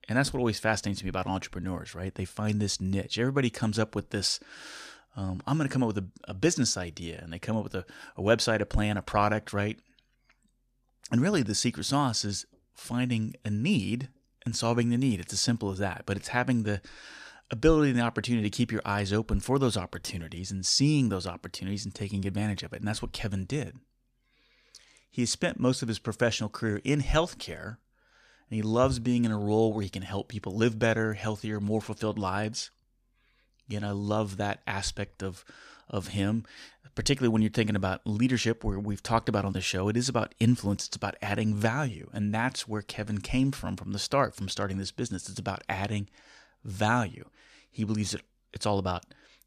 And that's what always fascinates me about entrepreneurs, right? They find this niche. Everybody comes up with this um, I'm going to come up with a, a business idea, and they come up with a, a website, a plan, a product, right? And really, the secret sauce is finding a need and solving the need. It's as simple as that, but it's having the ability and the opportunity to keep your eyes open for those opportunities and seeing those opportunities and taking advantage of it and that's what Kevin did. He has spent most of his professional career in healthcare and he loves being in a role where he can help people live better, healthier, more fulfilled lives. Again, I love that aspect of of him, particularly when you're thinking about leadership where we've talked about on the show, it is about influence, it's about adding value and that's where Kevin came from from the start from starting this business. It's about adding value. He believes that it's all about